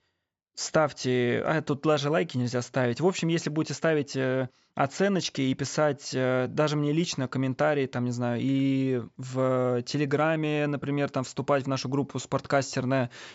ставьте а тут даже лайки нельзя ставить в общем если будете ставить оценочки и писать даже мне лично комментарии там не знаю и в телеграме например там вступать в нашу группу спорткастерная